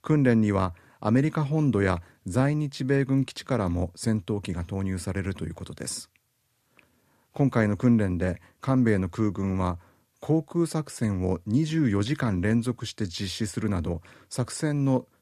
訓練にはアメリカ本土や在日米軍基地からも戦闘機が投入されるということです。今回の訓練で韓米の空軍は航空作戦を24時間連続して実施するなど作戦の